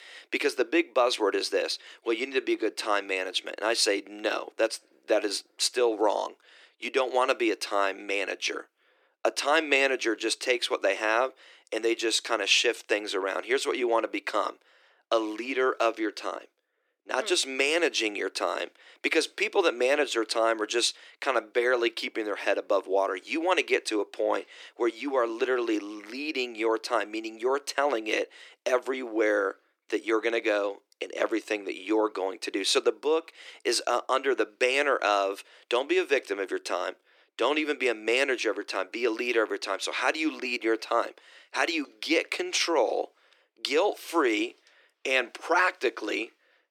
because the big buzzword is this, well, you need to be a good time management. and i say no. That's, that is still wrong. You don't want to be a time manager. A time manager just takes what they have and they just kind of shift things around. Here's what you want to become a leader of your time, not mm. just managing your time, because people that manage their time are just kind of barely keeping their head above water. You want to get to a point where you are literally leading your time, meaning you're telling it everywhere that you're going to go. And everything that you're going to do. So, the book is uh, under the banner of don't be a victim of your time. Don't even be a manager of your time. Be a leader of your time. So, how do you lead your time? How do you get control guilt free and practically?